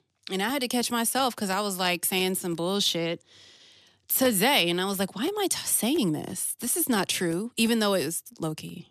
And I had to catch myself because I was like saying some bullshit today, and I was like, why am I t- saying this? This is not true, even though it was low key